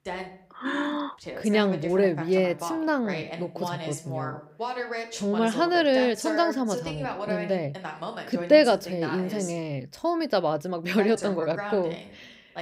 그냥 모래 위에 침낭 놓고 잤거든요. 정말 하늘을 천장 삼아 잤는데 그때가 제 인생의 처음이자 마지막 별이었던 것 같고